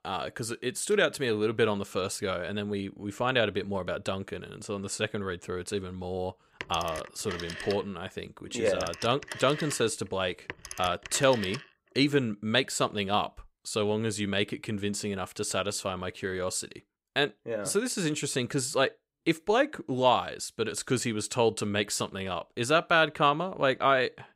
because uh, it stood out to me a little bit on the first go and then we, we find out a bit more about duncan and so on the second read through it's even more uh, sort of important i think which yeah. is uh, Dun- duncan says to blake uh, tell me even make something up so long as you make it convincing enough to satisfy my curiosity and yeah. so this is interesting because like if blake lies but it's because he was told to make something up is that bad karma like i